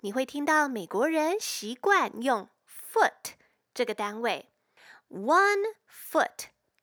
你会听到美国人习惯用 foot 这个单位，one foot